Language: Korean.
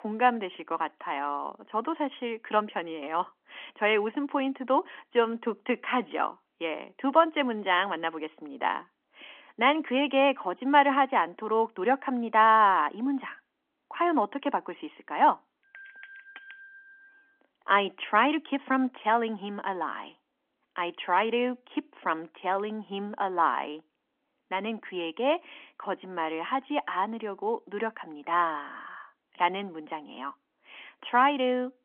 것 같아요. 저도 사실 그런 편이에요. 저의 웃음 포인트도 좀 독특하죠. 예, 두 번째 문장 만나보겠습니다. 난 그에게 거짓말을 하지 않도록 노력합니다. 이 문장. 과연 어떻게 바꿀 수 있을까요? I try to keep from telling him a lie. I try to keep from telling him a lie. 나는 그에게 거짓말을 하지 않으려고 노력합니다. 라는 문장이에요. Try to